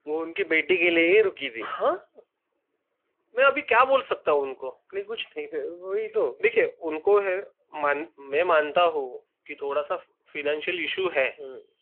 वो उनकी बेटी के लिए ही रुकी थी हाँ मैं अभी क्या बोल सकता हूँ उनको नहीं कुछ नहीं वही तो देखिए उनको है मान, मैं मानता हूँ कि थोड़ा सा फिनेंशियल इशू है